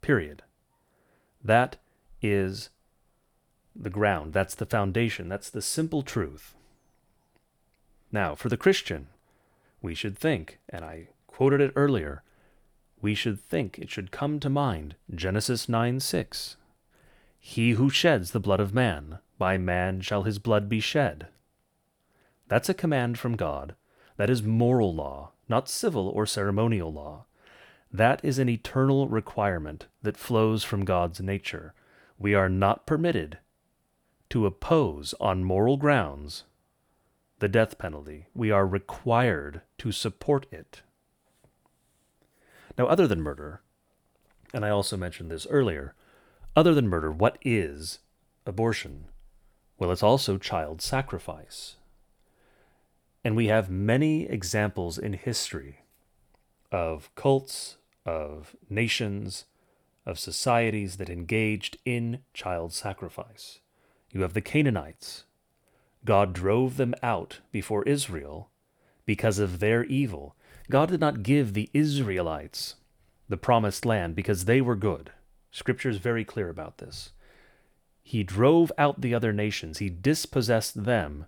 period. That is the ground. That's the foundation. That's the simple truth. Now, for the Christian, we should think, and I quoted it earlier, we should think it should come to mind Genesis 9 6. He who sheds the blood of man, by man shall his blood be shed. That's a command from God. That is moral law, not civil or ceremonial law. That is an eternal requirement that flows from God's nature. We are not permitted to oppose on moral grounds the death penalty. We are required to support it. Now, other than murder, and I also mentioned this earlier, other than murder, what is abortion? Well, it's also child sacrifice. And we have many examples in history of cults. Of nations, of societies that engaged in child sacrifice. You have the Canaanites. God drove them out before Israel because of their evil. God did not give the Israelites the promised land because they were good. Scripture is very clear about this. He drove out the other nations, he dispossessed them